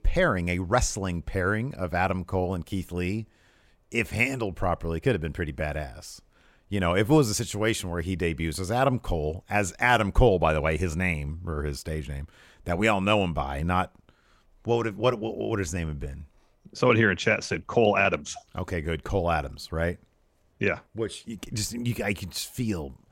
pairing, a wrestling pairing of Adam Cole and Keith Lee. If handled properly, could have been pretty badass, you know. If it was a situation where he debuts as Adam Cole, as Adam Cole, by the way, his name or his stage name that we all know him by. Not what would have what what what his name have been? Someone here in chat said Cole Adams. Okay, good. Cole Adams, right? Yeah. Which you just you, I can just feel